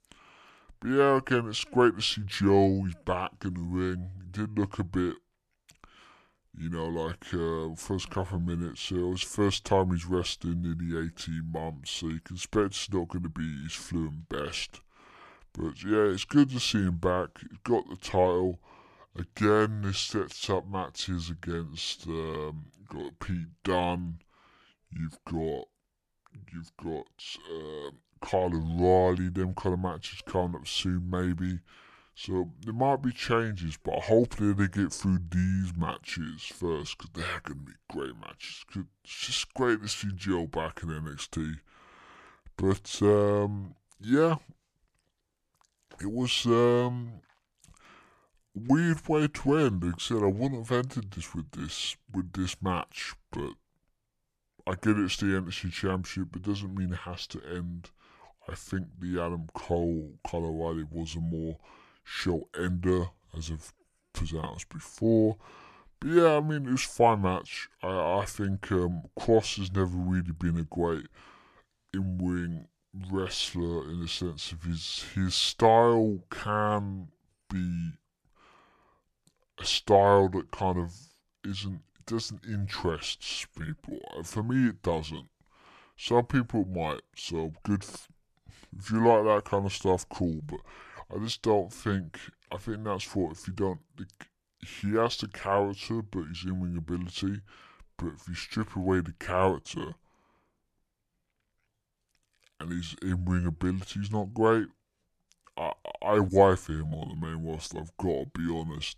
But yeah, again, it's great to see Joel. He's back in the ring. He did look a bit, you know, like uh, first couple of minutes. So it was the first time he's wrestling in the eighteen months. So you can expect it's not going to be his fluent best. But yeah, it's good to see him back. He's got the title again. This sets up matches against um, got Pete Dunn. You've got you've got uh, Kyle O'Reilly. Them kind of matches coming up soon, maybe. So there might be changes, but hopefully they get through these matches first because they're going to be great matches. It's, good. it's just great to see Joel back in NXT. But um, yeah it was um weird way to end like I said I wouldn't have ended this with this with this match but I get it's the NFC championship it doesn't mean it has to end I think the Adam Cole Kyle O'Reilly was a more show Ender as I've pronounced before but yeah I mean it was a fine match I, I think um cross has never really been a great in ring wrestler in the sense of his his style can be a style that kind of isn't it doesn't interest people for me it doesn't some people it might so good. For, if you like that kind of stuff, cool. But I just don't think. I think that's what. If you don't, he has the character, but his in ring ability. But if you strip away the character, and his in ring ability's not great, I I wife him on the main whilst I've got to be